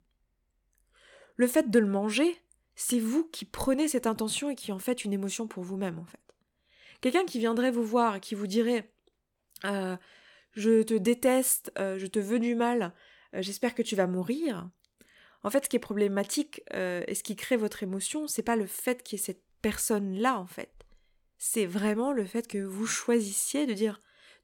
Le fait de le manger, c'est vous qui prenez cette intention et qui en fait une émotion pour vous-même, en fait. Quelqu'un qui viendrait vous voir et qui vous dirait euh, je te déteste, euh, je te veux du mal, euh, j'espère que tu vas mourir. En fait, ce qui est problématique euh, et ce qui crée votre émotion, c'est pas le fait qu'il y ait cette personne là, en fait. C'est vraiment le fait que vous choisissiez de dire,